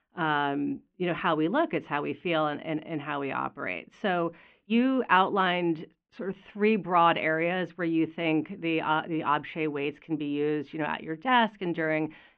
um, you know how we look, it's how we feel and, and, and how we operate. So you outlined sort of three broad areas where you think the uh, the obche weights can be used you know at your desk and during